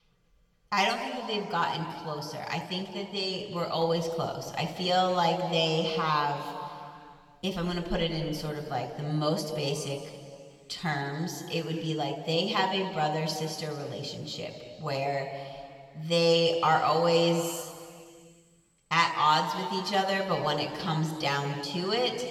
I don't think that they've gotten closer. I think that they were always close. I feel like they have, if I'm going to put it in sort of like the most basic terms, it would be like they have a brother sister relationship where they are always at odds with each other. But when it comes down to it,